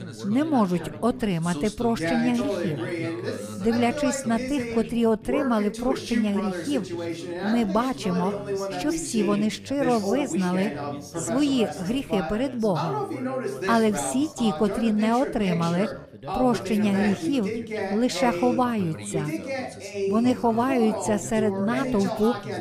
не можуть отримати прощення гріхів, дивлячись на тих, котрі отримали прощення гріхів, ми бачимо, що всі вони щиро визнали. Свої гріхи перед Богом, але всі ті, котрі не отримали прощення гріхів, лише ховаються, вони ховаються серед натовпу